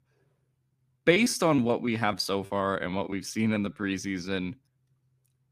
Based on what we have so far and what we've seen in the preseason,